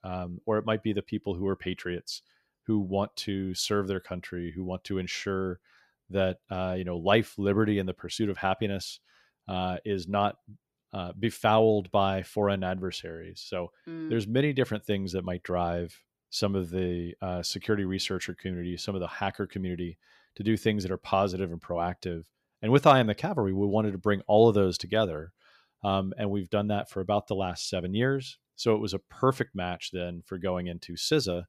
um, or it might be the people who are patriots who want to serve their country who want to ensure that uh, you know life liberty and the pursuit of happiness uh, is not uh, Be fouled by foreign adversaries. So mm. there's many different things that might drive some of the uh, security researcher community, some of the hacker community, to do things that are positive and proactive. And with I and the cavalry, we wanted to bring all of those together, um, and we've done that for about the last seven years. So it was a perfect match then for going into CISA,